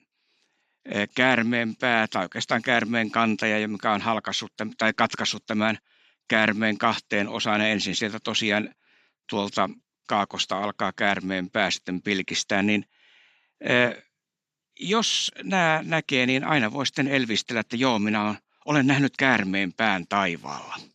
käärmeen pää tai oikeastaan käärmeen kantaja, mikä on tämän, tai katkaissut tämän käärmeen kahteen osaan. Ja ensin sieltä tosiaan tuolta kaakosta alkaa käärmeen pää sitten pilkistää, niin eh, jos nämä näkee, niin aina voi sitten elvistellä, että joo, minä olen, olen nähnyt käärmeen pään taivaalla.